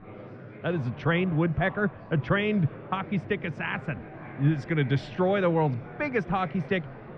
is a trained woodpecker a trained hockey stick assassin is gonna destroy the world's biggest hockey stick